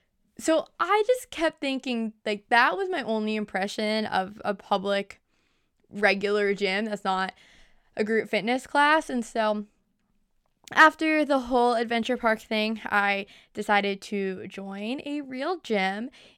So I just kept thinking, like, that was my only impression of a public regular gym that's not a group fitness class. And so. After the whole adventure park thing, I decided to join a real gym